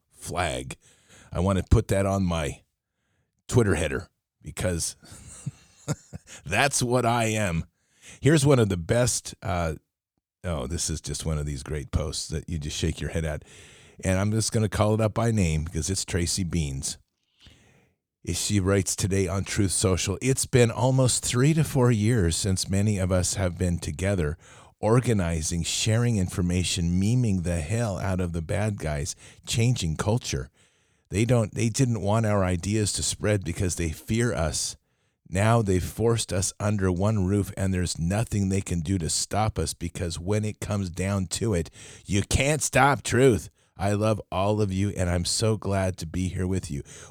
flag. I want to put that on my Twitter header because. That's what I am. Here's one of the best. Uh, oh, this is just one of these great posts that you just shake your head at. And I'm just gonna call it up by name because it's Tracy Beans. She writes today on Truth Social. It's been almost three to four years since many of us have been together, organizing, sharing information, memeing the hell out of the bad guys, changing culture. They don't. They didn't want our ideas to spread because they fear us. Now they've forced us under one roof, and there's nothing they can do to stop us because when it comes down to it, you can't stop truth. I love all of you, and I'm so glad to be here with you.